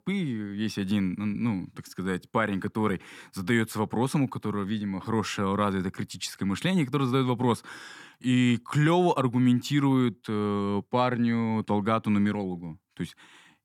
есть один, ну, так сказать, парень, который задается вопросом, у которого, видимо, хорошее развитое критическое мышление, который задает вопрос и клево аргументирует парню, толгату, нумерологу. То есть